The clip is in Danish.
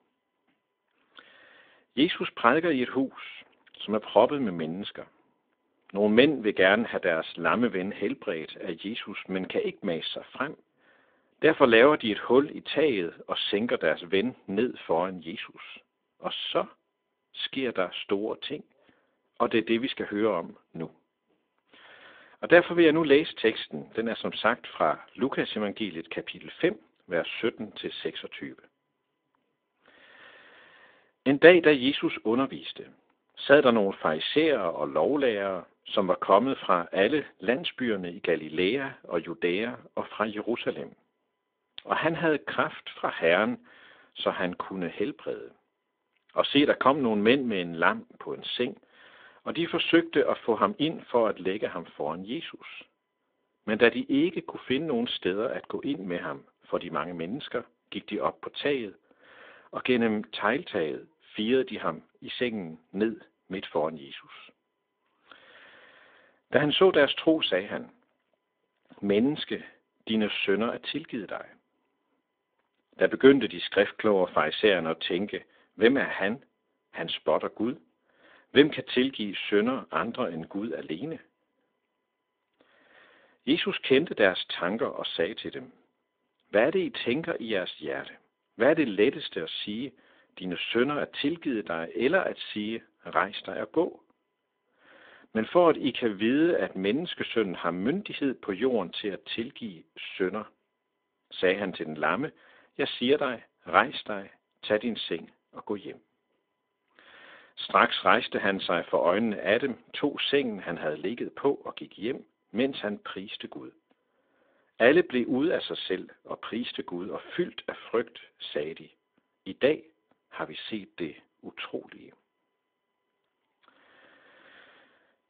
Jesus prædiker i et hus, som er proppet med mennesker. Nogle mænd vil gerne have deres lamme ven helbredt af Jesus, men kan ikke mase sig frem. Derfor laver de et hul i taget og sænker deres ven ned foran Jesus. Og så sker der store ting, og det er det, vi skal høre om nu. Og derfor vil jeg nu læse teksten. Den er som sagt fra Lukas evangeliet kapitel 5, vers 17-26. En dag, da Jesus underviste, sad der nogle fariserer og lovlærere, som var kommet fra alle landsbyerne i Galilea og Judæa og fra Jerusalem. Og han havde kraft fra Herren, så han kunne helbrede. Og se, der kom nogle mænd med en lam på en seng, og de forsøgte at få ham ind for at lægge ham foran Jesus. Men da de ikke kunne finde nogen steder at gå ind med ham for de mange mennesker, gik de op på taget, og gennem tegltaget firede de ham i sengen ned midt foran Jesus. Da han så deres tro, sagde han, menneske, dine sønder er tilgivet dig. Da begyndte de skriftkloge pharisæerne at tænke, hvem er han? Han spotter Gud. Hvem kan tilgive sønder andre end Gud alene? Jesus kendte deres tanker og sagde til dem, hvad er det, I tænker i jeres hjerte? Hvad er det letteste at sige, dine sønder er tilgivet dig, eller at sige, rejs dig og gå? Men for at I kan vide, at menneskesønden har myndighed på jorden til at tilgive sønder, sagde han til den lamme, jeg siger dig, rejste dig, tag din seng og gå hjem. Straks rejste han sig for øjnene af dem, tog sengen han havde ligget på og gik hjem, mens han priste Gud. Alle blev ud af sig selv og priste Gud og fyldt af frygt, sagde de. I dag har vi set det utrolige.